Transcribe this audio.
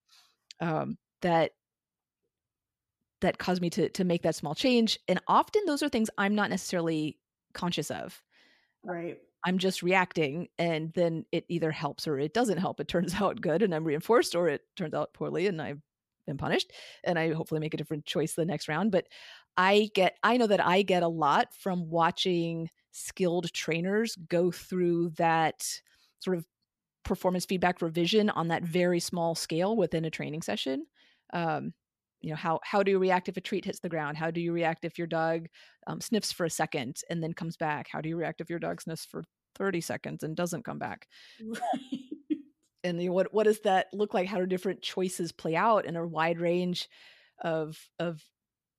um that that caused me to to make that small change and often those are things I'm not necessarily conscious of right I'm just reacting, and then it either helps or it doesn't help. It turns out good and I'm reinforced, or it turns out poorly, and I've been punished, and I hopefully make a different choice the next round. but i get I know that I get a lot from watching skilled trainers go through that sort of performance feedback revision on that very small scale within a training session um you know how how do you react if a treat hits the ground? How do you react if your dog um, sniffs for a second and then comes back? How do you react if your dog sniffs for thirty seconds and doesn't come back? and you know, what what does that look like? How do different choices play out in a wide range of of